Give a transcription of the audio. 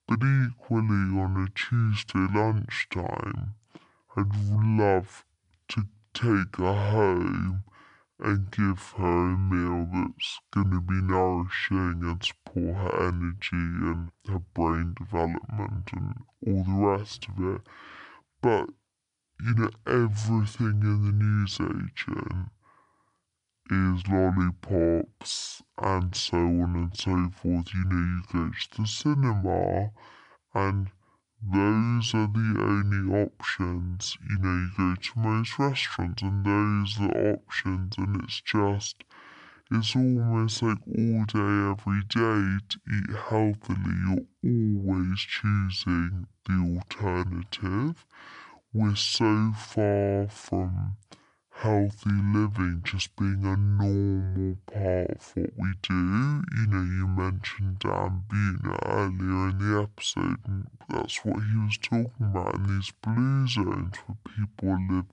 But equally, on a Tuesday lunchtime, I'd love to take her home and give her a meal that's going to be nourishing and support her energy and her brain development and all the rest of it. But, you know, everything in the newsagent is lollipops and so on and so forth. You know, you go to the cinema and those are the only options you know you go to most restaurants and those are the options and it's just it's almost like all day every day to eat healthily you're always choosing the alternative we're so far from healthy living just being a normal part of what we do you know you mentioned Dan Buettner earlier in the episode and that's what he was talking about in these blue zones where people